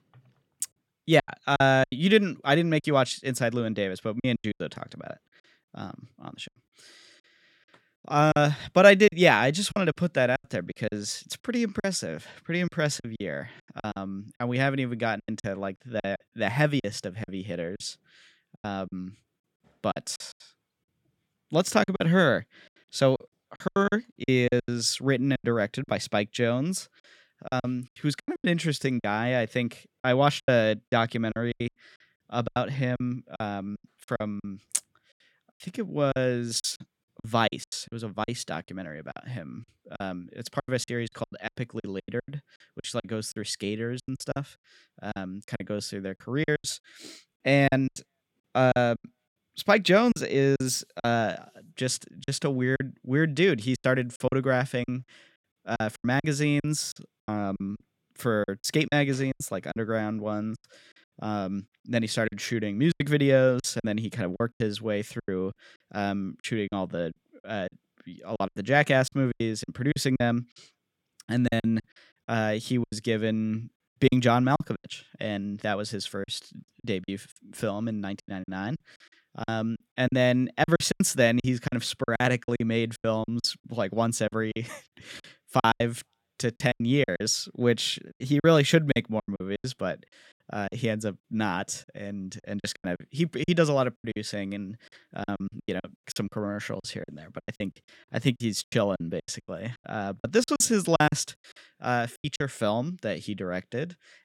yeah, uh, you didn't. I didn't make you watch Inside Lou and Davis, but me and Juzo talked about it, um, on the show. Uh, but I did. Yeah, I just wanted to put that out there because it's pretty impressive, pretty impressive year. Um, and we haven't even gotten into like the the heaviest of heavy hitters. Um, but let's talk about her. So her is written and directed by Spike Jones, um, who's kind of an interesting guy. I think I watched a documentary about him um, from, I think it was. Vice. It was a Vice documentary about him. Um, it's part of a series called Epically Latered, which like goes through skaters and stuff, um, kind of goes through their careers. And um Spike Jones is uh just just a weird, weird dude. He started photographing uh, for magazines, um, for skate magazines like underground ones. Um then he started shooting music videos and then he kind of worked his way through um, shooting all the uh, a lot of the jackass movies and producing them and then uh, he was given being john malkovich and that was his first debut f- film in 1999 um, and then ever since then he's kind of sporadically made films like once every five to ten years which he really should make more movies but uh, he ends up not, and and just kind of he he does a lot of producing and um, you know some commercials here and there. But I think I think he's chilling basically. Uh, but this was his last uh, feature film that he directed,